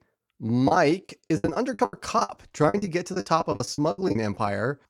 mike is an undercover cop trying to get to the top of a smuggling empire